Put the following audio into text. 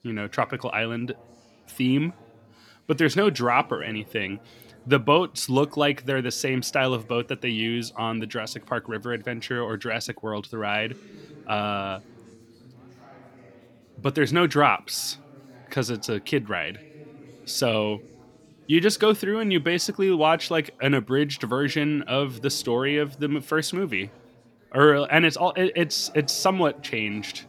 you know tropical island theme but there's no drop or anything the boats look like they're the same style of boat that they use on the jurassic park river adventure or jurassic world the ride uh but there's no drops because it's a kid ride so you just go through and you basically watch like an abridged version of the story of the m- first movie or and it's all it, it's it's somewhat changed